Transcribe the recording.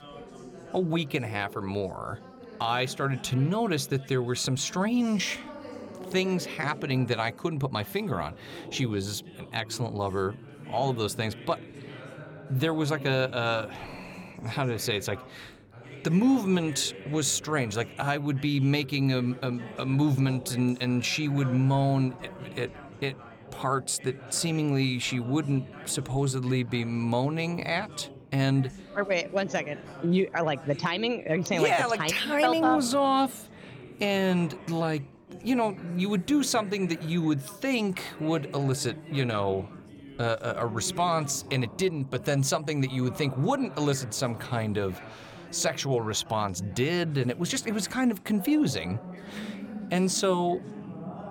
a week and a half or more, I started to notice that there were some strange things happening that I couldn't put my finger on. She was an excellent lover, all of those things, but there was like a, a how do I say it's like the movement was strange. Like I would be making a a, a movement and and she would moan it it. it parts that seemingly she wouldn't supposedly be moaning at and... Wait, wait one second. You, are like, the timing? Are you saying yeah, like, the like timing, timing was off and, like, you know, you would do something that you would think would elicit, you know, a, a response and it didn't, but then something that you would think wouldn't elicit some kind of sexual response did, and it was just, it was kind of confusing. And so